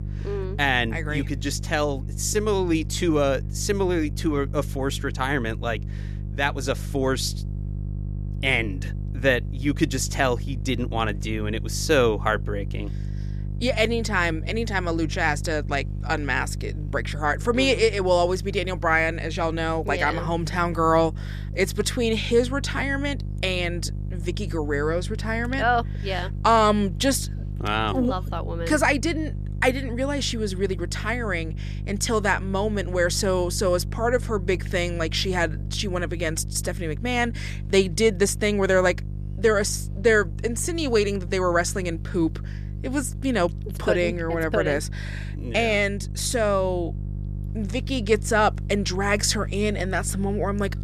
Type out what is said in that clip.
Mm-hmm. and I agree. you could just tell similarly to a similarly to a, a forced retirement like that was a forced end that you could just tell he didn't want to do and it was so heartbreaking yeah anytime anytime a lucha has to like unmask it breaks your heart for me mm-hmm. it, it will always be daniel bryan as you all know like yeah. I'm a hometown girl it's between his retirement and vicky guerrero's retirement oh yeah um just wow. i love that woman cuz i didn't I didn't realize she was really retiring until that moment where so so as part of her big thing like she had she went up against Stephanie McMahon they did this thing where they're like they're they're insinuating that they were wrestling in poop it was you know pudding pudding. or whatever it is and so. Vicky gets up and drags her in and that's the moment where I'm like,